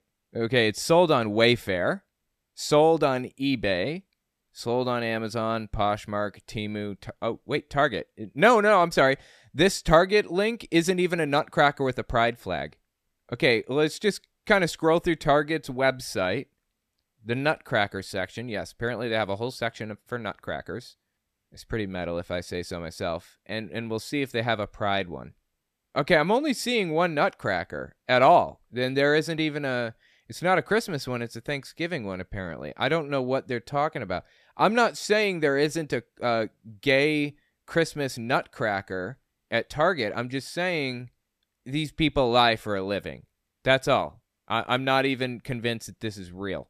Okay, it's sold on Wayfair, sold on eBay, sold on Amazon, Poshmark, Timu. Tar- oh, wait, Target. No, no, I'm sorry. This Target link isn't even a nutcracker with a pride flag. Okay, let's just kind of scroll through Target's website. The Nutcracker section, yes. Apparently, they have a whole section for Nutcrackers. It's pretty metal, if I say so myself. And and we'll see if they have a Pride one. Okay, I'm only seeing one Nutcracker at all. Then there isn't even a. It's not a Christmas one. It's a Thanksgiving one, apparently. I don't know what they're talking about. I'm not saying there isn't a, a gay Christmas Nutcracker at Target. I'm just saying these people lie for a living. That's all. I, I'm not even convinced that this is real